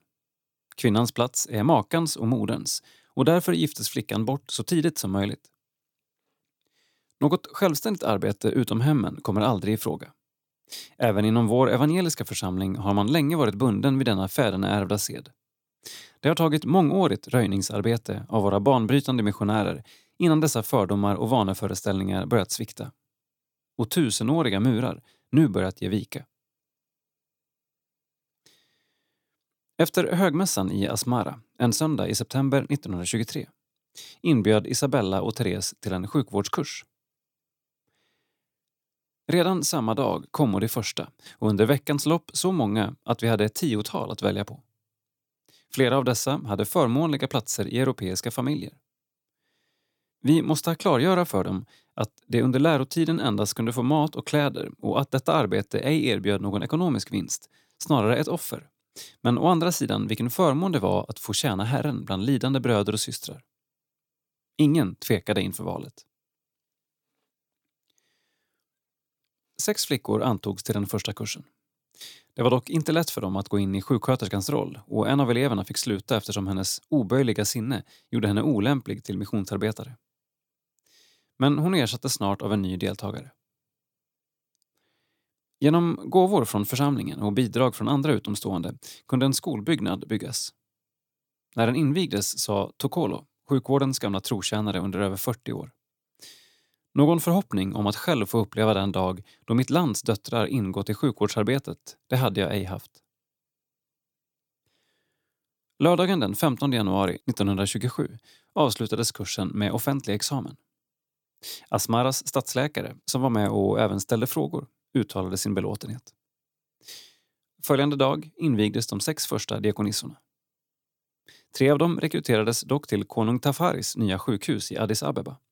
Kvinnans plats är makans och modens- och därför giftes flickan bort så tidigt som möjligt. Något självständigt arbete utom hemmen kommer aldrig i fråga. Även inom vår evangeliska församling har man länge varit bunden vid denna ärvda sed. Det har tagit mångårigt röjningsarbete av våra barnbrytande missionärer innan dessa fördomar och vaneföreställningar börjat svikta och tusenåriga murar nu börjat ge vika. Efter högmässan i Asmara en söndag i september 1923 inbjöd Isabella och Theres till en sjukvårdskurs. Redan samma dag kom det första och under veckans lopp så många att vi hade ett tiotal att välja på. Flera av dessa hade förmånliga platser i europeiska familjer. Vi måste klargöra för dem att det under lärotiden endast kunde få mat och kläder och att detta arbete ej erbjöd någon ekonomisk vinst, snarare ett offer. Men å andra sidan vilken förmån det var att få tjäna Herren bland lidande bröder och systrar. Ingen tvekade inför valet. Sex flickor antogs till den första kursen. Det var dock inte lätt för dem att gå in i sjuksköterskans roll och en av eleverna fick sluta eftersom hennes oböjliga sinne gjorde henne olämplig till missionsarbetare. Men hon ersattes snart av en ny deltagare. Genom gåvor från församlingen och bidrag från andra utomstående kunde en skolbyggnad byggas. När den invigdes sa Tokolo, sjukvårdens gamla trotjänare under över 40 år, någon förhoppning om att själv få uppleva den dag då mitt lands döttrar ingått i sjukvårdsarbetet, det hade jag ej haft. Lördagen den 15 januari 1927 avslutades kursen med offentlig examen. Asmaras statsläkare, som var med och även ställde frågor, uttalade sin belåtenhet. Följande dag invigdes de sex första diakonissorna. Tre av dem rekryterades dock till konung Tafaris nya sjukhus i Addis Abeba